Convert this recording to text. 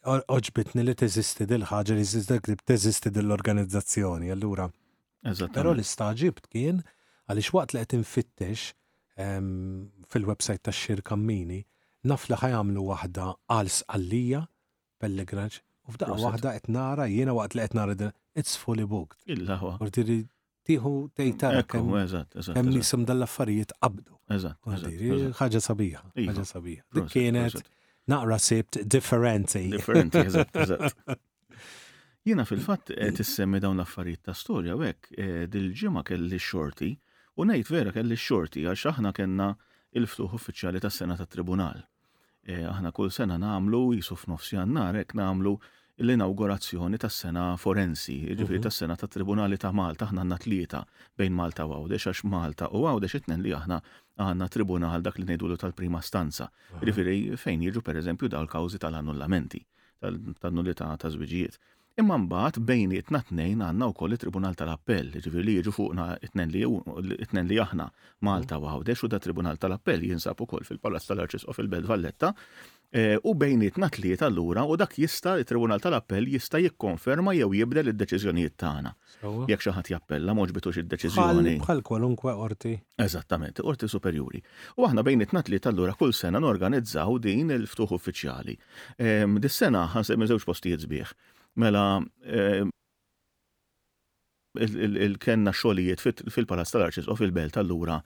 oġbitni li t-ezisti dil li t-ezisti dil-organizzazzjoni. Allura, Però l-istagġib kien għalix waqt li għetin fittix fil-websajt ta' xirkammini, naf li ħajamlu wahda għals għallija pellegranċ u fdaq wahda etnara jena waqt li etnara id-dinja it's fully book. Illa huwa. Mordiri tiħu tejtara kem nisim dal-laffarijiet għabdu. Mordiri ħagġa sabiħa. ħagġa sabiħa. D-kienet naqra sebt differenti. Differenti, eżatt, eżatt. Jena fil-fat t-semmi dawn affarijiet ta' storja, wek, dil-ġima kelli xorti. U nejt vera kelli xorti, għax aħna kena il ftuħ uffiċjali ta' sena ta' tribunal. E, aħna kull sena namlu, na jisuf nofsi għannarek, namlu l-inaugurazzjoni ta' sena forensi, ġifri uh -huh. tas sena ta' tribunali ta' Malta, aħna t tlieta bejn Malta u Għawdex, għax Malta u Għawdex itnen li aħna għanna tribunal dak li nejdullu tal-prima stanza. Ġifri uh -huh. fejn jirġu per eżempju dal-kawzi tal-annullamenti, tal-annullita ta', ta, ta, ta zbiġijiet. Imma mbaħt bejni itna t għanna u kolli tribunal tal-appell, ġivir li fuqna itnen li jahna Malta u da tribunal tal-appell jinsab u fil-palast tal-arċis u fil-bed valletta, u bejni itna t tal u dak jista, il-tribunal tal-appell jista jikkonferma jew jibdel l-deċizjonijiet t-għana. Jek xaħat jappella, moġbitu xid deċizjoni. Bħal kwalunkwa orti. Eżattament, orti superiuri. U għahna bejni itna t tal ura kull sena norganizzaw din il ftuħ uffiċjali. Dis-sena għan se postijiet zbieħ mela il-kenna xolijiet fil-palast tal-arċis fil-belt allura,